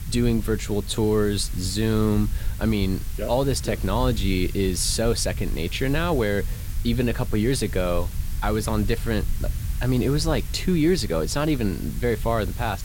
doing virtual tours, Zoom. I mean, yep. all this technology is so second nature now, where even a couple of years ago, I was on different. I mean it was like 2 years ago it's not even very far in the